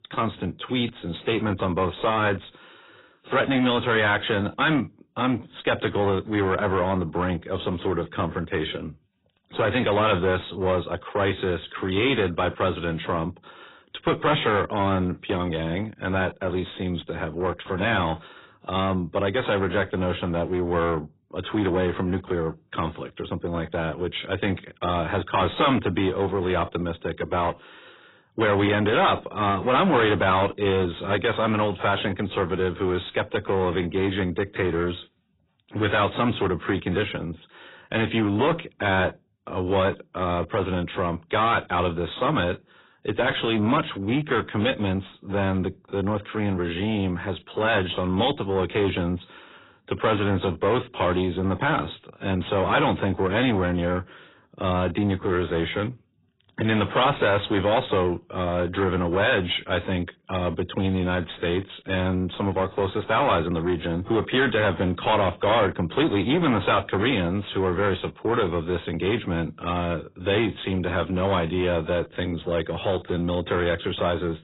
constant tweets and statements on both sides. Threatening military action, I'm I'm skeptical that we were ever on the brink of some sort of confrontation. So I think a lot of this was a crisis created by President Trump to put pressure on Pyongyang, and that at least seems to have worked for now. Um, but I guess I reject the notion that we were a tweet away from nuclear conflict or something like that, which I think uh, has caused some to be overly optimistic about. Where we ended up. Uh, what I'm worried about is I guess I'm an old fashioned conservative who is skeptical of engaging dictators without some sort of preconditions. And if you look at uh, what uh, President Trump got out of this summit, it's actually much weaker commitments than the, the North Korean regime has pledged on multiple occasions to presidents of both parties in the past. And so I don't think we're anywhere near uh, denuclearization. And in the process, we've also uh, driven a wedge, I think, uh, between the United States and some of our closest allies in the region who appeared to have been caught off guard completely. Even the South Koreans, who are very supportive of this engagement, uh, they seem to have no idea that things like a halt in military exercises